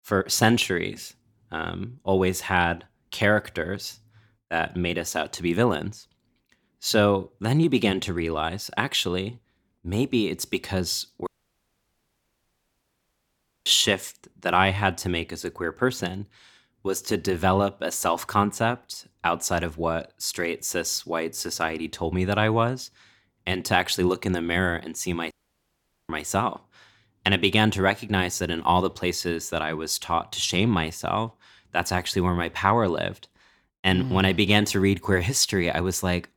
for centuries, um, always had Characters that made us out to be villains. So then you began to realize, actually, maybe it's because we're shift that I had to make as a queer person was to develop a self concept outside of what straight, cis, white society told me that I was, and to actually look in the mirror and see myself for myself. And I began to recognize that in all the places that I was taught to shame myself, that's actually where my power lived. And mm. when I began to read queer history, I was like,